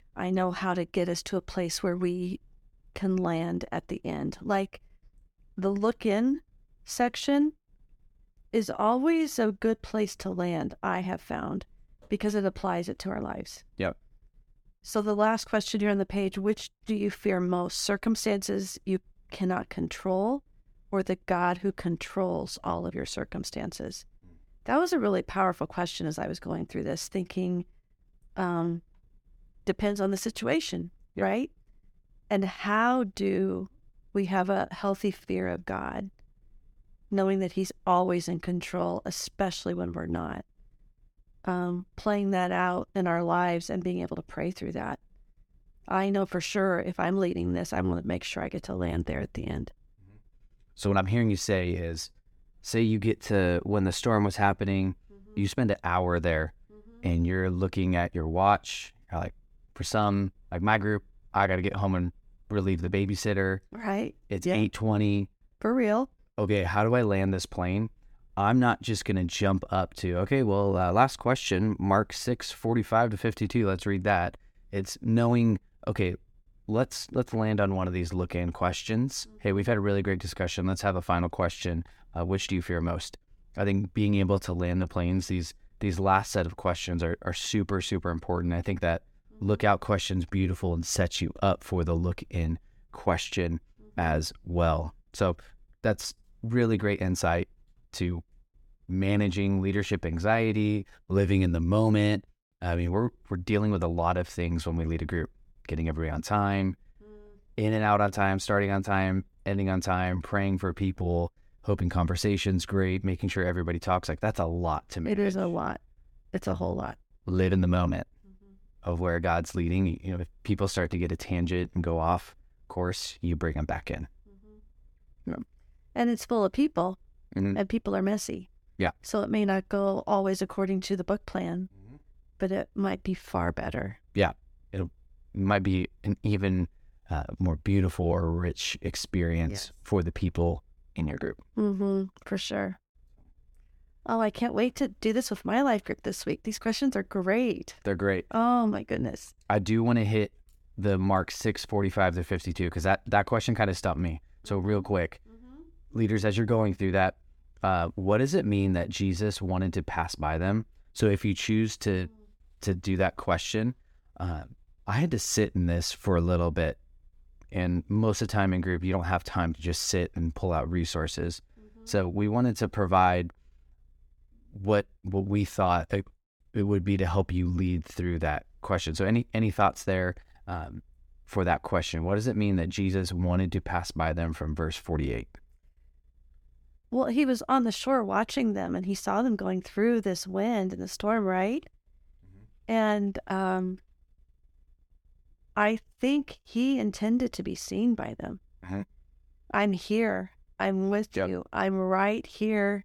i know how to get us to a place where we can land at the end like the look in section is always a good place to land i have found because it applies it to our lives. yeah. so the last question here on the page which do you fear most circumstances you cannot control or the god who controls all of your circumstances that was a really powerful question as i was going through this thinking um, depends on the situation right and how do we have a healthy fear of god knowing that he's always in control especially when we're not um, playing that out in our lives and being able to pray through that i know for sure if i'm leading this i'm going to make sure i get to land there at the end so what I'm hearing you say is say you get to when the storm was happening mm-hmm. you spend an hour there mm-hmm. and you're looking at your watch you're like for some like my group I got to get home and relieve the babysitter right it's yeah. 8:20 for real okay how do I land this plane I'm not just going to jump up to okay well uh, last question mark 645 to 52 let's read that it's knowing okay Let's let's land on one of these look-in questions. Hey, we've had a really great discussion. Let's have a final question. Uh, which do you fear most? I think being able to land the planes. These these last set of questions are, are super super important. I think that look-out questions beautiful and sets you up for the look-in question as well. So that's really great insight to managing leadership anxiety, living in the moment. I mean, we're, we're dealing with a lot of things when we lead a group getting everybody on time in and out on time starting on time ending on time praying for people hoping conversations great making sure everybody talks like that's a lot to me it is a lot it's a whole lot live in the moment mm-hmm. of where god's leading you know if people start to get a tangent and go off course you bring them back in mm-hmm. and it's full of people mm-hmm. and people are messy yeah so it may not go always according to the book plan mm-hmm. but it might be far better yeah might be an even uh, more beautiful or rich experience yes. for the people in your group. Mm-hmm, for sure. Oh, I can't wait to do this with my life group this week. These questions are great. They're great. Oh my goodness! I do want to hit the mark six forty-five to fifty-two because that that question kind of stopped me. So real quick, mm-hmm. leaders, as you're going through that, uh, what does it mean that Jesus wanted to pass by them? So if you choose to to do that question. Uh, I had to sit in this for a little bit and most of the time in group, you don't have time to just sit and pull out resources. Mm-hmm. So we wanted to provide what, what we thought it would be to help you lead through that question. So any, any thoughts there um, for that question? What does it mean that Jesus wanted to pass by them from verse 48? Well, he was on the shore watching them and he saw them going through this wind and the storm, right? Mm-hmm. And, um, I think he intended to be seen by them. Uh-huh. I'm here. I'm with yep. you. I'm right here.